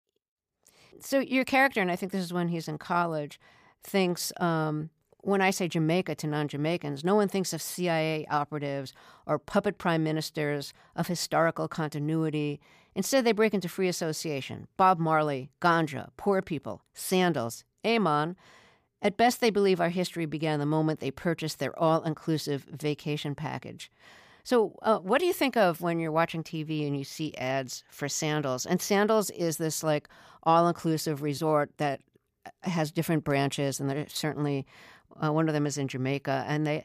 So your character, and I think this is when he's in college, thinks um when I say Jamaica to non-Jamaicans, no one thinks of CIA operatives or puppet prime ministers of historical continuity. Instead, they break into free association, Bob Marley, Ganja, poor people, Sandals, Amon. At best, they believe our history began the moment they purchased their all-inclusive vacation package. So uh, what do you think of when you're watching TV and you see ads for Sandals? And Sandals is this like all-inclusive resort that has different branches, and there certainly uh, one of them is in Jamaica. And they